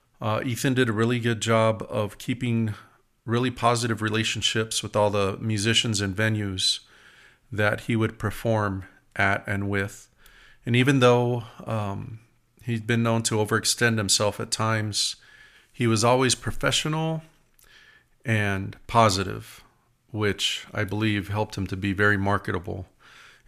uh, Ethan did a really good job of keeping really positive relationships with all the musicians and venues that he would perform at and with. And even though, um, He'd been known to overextend himself at times. He was always professional and positive, which I believe helped him to be very marketable